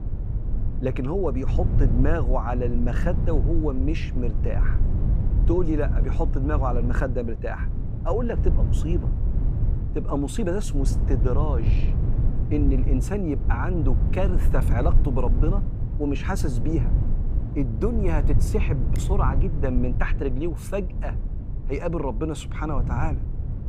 لكن هو بيحط دماغه على المخده وهو مش مرتاح تقولي لا بيحط دماغه على المخده مرتاح اقولك تبقى مصيبه تبقى مصيبه ده اسمه استدراج ان الانسان يبقى عنده كارثه في علاقته بربنا ومش حاسس بيها الدنيا هتتسحب بسرعه جدا من تحت رجليه وفجاه هيقابل ربنا سبحانه وتعالى